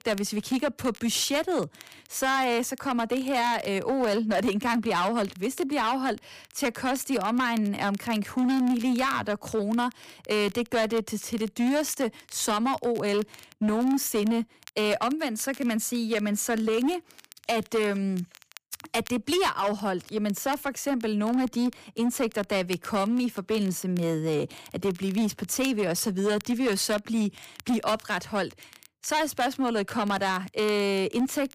Hvis vi kigger på budgettet, så øh, så kommer det her øh, OL, når det engang bliver afholdt, hvis det bliver afholdt, til at koste i omegnen er omkring 100 milliarder kroner. Øh, det gør det til, til det dyreste sommer-OL nogensinde. Øh, omvendt, så kan man sige, jamen så længe at. Øh, at det bliver afholdt, jamen så for eksempel nogle af de indtægter, der vil komme i forbindelse med, at det bliver vist på tv osv., de vil jo så blive, blive opretholdt så er spørgsmålet kommer der øh,